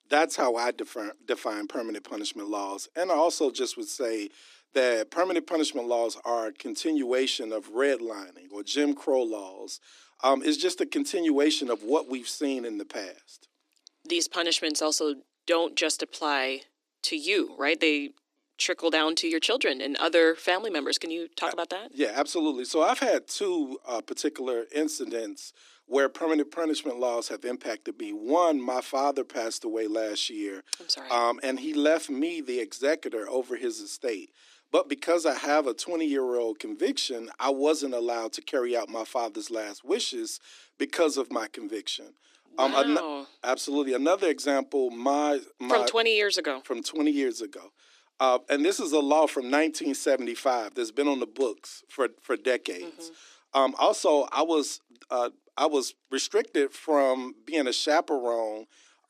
that's how I defer, define permanent punishment laws. And I also just would say that permanent punishment laws are a continuation of redlining or Jim Crow laws. Um, it's just a continuation of what we've seen in the past. These punishments also don't just apply to you, right? They trickle down to your children and other family members. Can you talk I, about that? Yeah, absolutely. So I've had two uh, particular incidents. Where permanent punishment laws have impacted me, one: my father passed away last year, I'm sorry. Um, and he left me the executor over his estate. But because I have a 20-year-old conviction, I wasn't allowed to carry out my father's last wishes because of my conviction. Wow! Um, an- absolutely. Another example: my, my from 20 years ago. From 20 years ago, uh, and this is a law from 1975 that's been on the books for, for decades. Mm-hmm. Um, also, I was, uh, I was restricted from being a chaperone